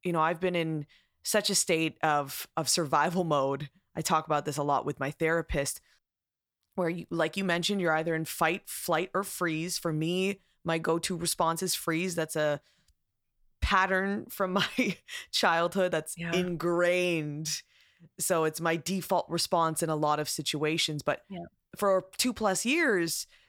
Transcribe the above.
you know, I've been in Such a state of of survival mode. I talk about this a lot with my therapist, where like you mentioned, you're either in fight, flight, or freeze. For me, my go to response is freeze. That's a pattern from my childhood that's ingrained, so it's my default response in a lot of situations. But for two plus years,